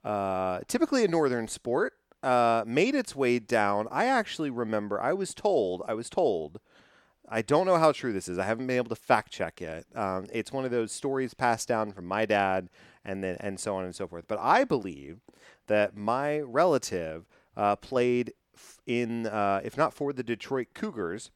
typically a northern sport, uh, made its way down. I actually remember. I was told. I was told. I don't know how true this is. I haven't been able to fact check it. Um, it's one of those stories passed down from my dad, and then and so on and so forth. But I believe that my relative uh, played in, uh, if not for the Detroit Cougars